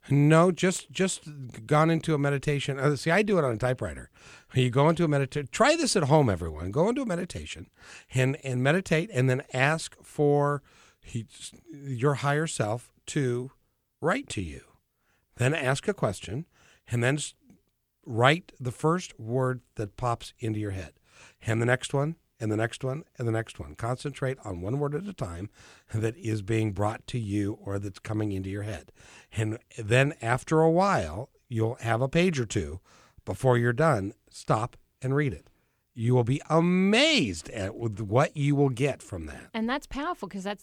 no just just gone into a meditation uh, see i do it on a typewriter you go into a meditation try this at home everyone go into a meditation and, and meditate and then ask for he, your higher self to write to you then ask a question and then write the first word that pops into your head and the next one and the next one, and the next one. Concentrate on one word at a time that is being brought to you or that's coming into your head. And then after a while, you'll have a page or two before you're done. Stop and read it you will be amazed at what you will get from that. and that's powerful because